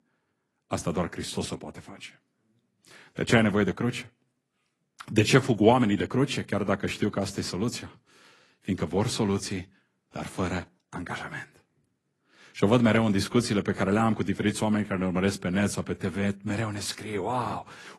asta doar Hristos o poate face. De ce ai nevoie de cruce? De ce fug oamenii de cruce, chiar dacă știu că asta e soluția? fiindcă vor soluții, dar fără angajament. Și o văd mereu în discuțiile pe care le am cu diferiți oameni care ne urmăresc pe net sau pe TV, mereu ne scriu, wow,